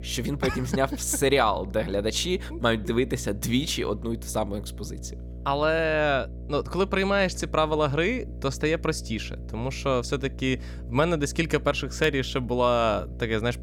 що він потім зняв серіал, де глядачі мають дивитися двічі одну і ту саму експозицію. Але... Ну, коли приймаєш ці правила гри, то стає простіше. Тому що все-таки в мене десь кілька перших серій ще було таке знаєш,